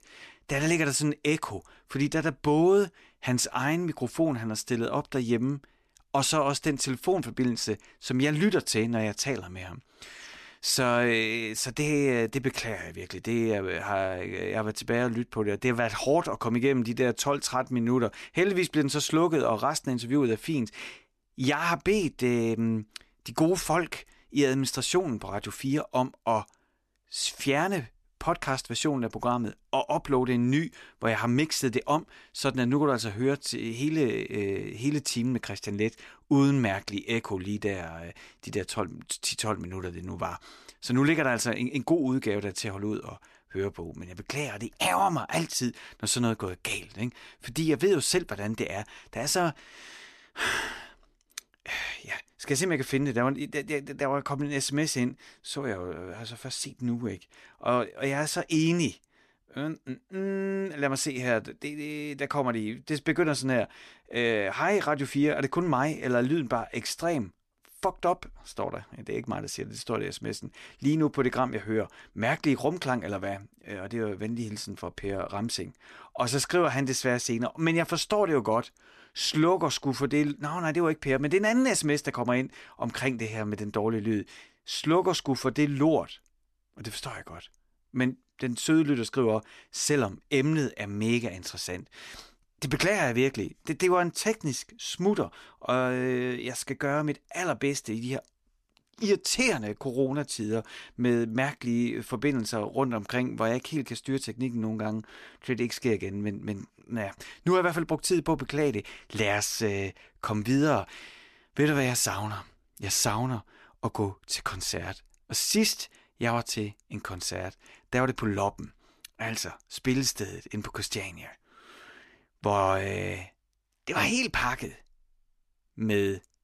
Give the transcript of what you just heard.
der, der ligger der sådan en echo. Fordi der er der både hans egen mikrofon, han har stillet op derhjemme, og så også den telefonforbindelse, som jeg lytter til, når jeg taler med ham. Så, så det, det beklager jeg virkelig. Det, jeg har jeg har været tilbage og lyttet på det. Og det har været hårdt at komme igennem de der 12-13 minutter. Heldigvis bliver den så slukket, og resten af interviewet er fint. Jeg har bedt øh, de gode folk i administrationen på Radio 4 om at fjerne. Podcast-versionen af programmet, og uploade en ny, hvor jeg har mixet det om, sådan at nu kan du altså høre hele hele timen med Christian Let uden mærkelig echo lige der, de der 10-12 minutter, det nu var. Så nu ligger der altså en, en god udgave der til at holde ud og høre på, men jeg beklager, at det ærger mig altid, når sådan noget er gået galt, ikke? Fordi jeg ved jo selv, hvordan det er. Der er så. Ja skal jeg se om jeg kan finde det der var der var kommet en sms ind så jeg, jeg har så først set nu ikke og, og jeg er så enig mm, mm, lad mig se her det, det, der kommer de det begynder sådan her øh, hej Radio 4 er det kun mig eller er lyden bare ekstrem fucked op, står der. det er ikke mig, der siger det. Det står der i sms'en. Lige nu på det gram, jeg hører. Mærkelig rumklang, eller hvad? Og det er jo venlig hilsen fra Per Ramsing. Og så skriver han desværre senere. Men jeg forstår det jo godt. Slukker sgu for det... Nej no, nej, det var ikke Per. Men det er en anden sms, der kommer ind omkring det her med den dårlige lyd. Slukker sgu for det lort. Og det forstår jeg godt. Men den søde lytter skriver, selvom emnet er mega interessant. Det beklager jeg virkelig. Det, det var en teknisk smutter, og øh, jeg skal gøre mit allerbedste i de her irriterende coronatider med mærkelige forbindelser rundt omkring, hvor jeg ikke helt kan styre teknikken nogle gange. Jeg tror, det ikke sker igen, men, men nu har jeg i hvert fald brugt tid på at beklage det. Lad os øh, komme videre. Ved du hvad, jeg savner? Jeg savner at gå til koncert. Og sidst, jeg var til en koncert, der var det på loppen, altså spillestedet, ind på Christiania. Hvor, øh, det var helt pakket med